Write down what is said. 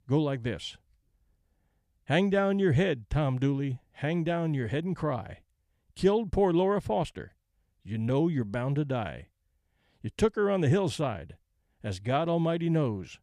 go like this Hang down your head, Tom Dooley, hang down your head and cry. Killed poor Laura Foster, you know you're bound to die. You took her on the hillside, as God Almighty knows.